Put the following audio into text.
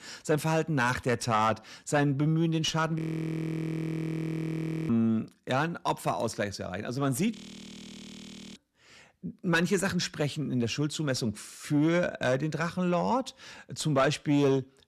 sein Verhalten nach der Tat, sein Bemühen, den Schaden wieder ähm, ja, einen Opferausgleich zu erreichen. Also man sieht manche Sachen sprechen in der Schuldzumessung für äh, den Drachenlord, zum Beispiel...